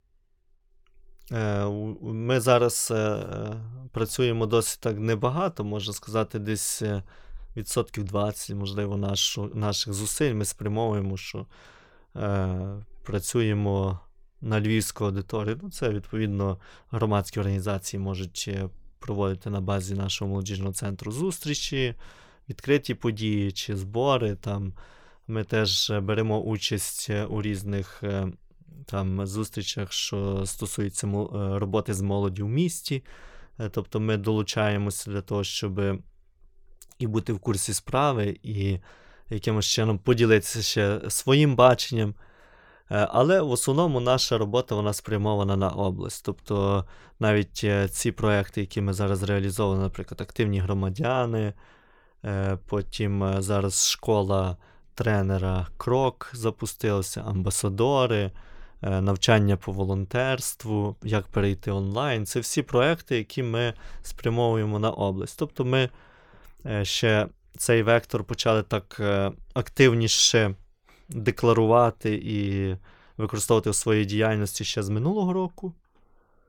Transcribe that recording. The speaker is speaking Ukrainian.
ми зараз працюємо досить так небагато, можна сказати, десь. Відсотків 20, можливо, нашу, наших зусиль, ми спрямовуємо, що е, працюємо на львівську аудиторію. Ну, це, відповідно, громадські організації можуть проводити на базі нашого молодіжного центру зустрічі, відкриті події чи збори. там, Ми теж беремо участь у різних е, там зустрічах, що стосуються роботи з молоді в місті. Тобто ми долучаємося для того, щоб. І бути в курсі справи, і якимось чином поділитися ще своїм баченням. Але в основному наша робота спрямована на область. Тобто навіть ці проекти, які ми зараз реалізовуємо, наприклад, активні громадяни. Потім зараз школа тренера Крок запустилася, амбасадори, навчання по волонтерству, як перейти онлайн. Це всі проекти, які ми спрямовуємо на область. тобто ми Ще цей вектор почали так активніше декларувати і використовувати в своїй діяльності ще з минулого року.